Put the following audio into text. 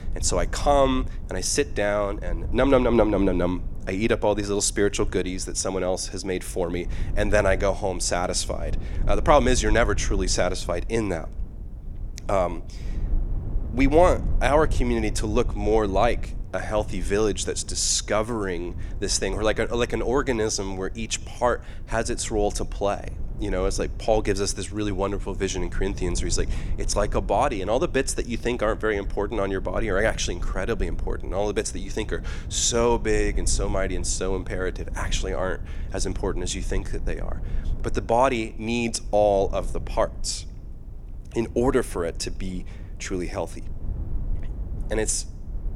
And so I come and I sit down and num num num num num num num, I eat up all these little spiritual goodies that someone else has made for me, and then I go home satisfied. Uh, the problem is you're never truly satisfied in that um, we want our community to look more like a healthy village that's discovering this thing or like a, like an organism where each part has its role to play you know it's like paul gives us this really wonderful vision in corinthians where he's like it's like a body and all the bits that you think aren't very important on your body are actually incredibly important and all the bits that you think are so big and so mighty and so imperative actually aren't as important as you think that they are but the body needs all of the parts in order for it to be truly healthy and it's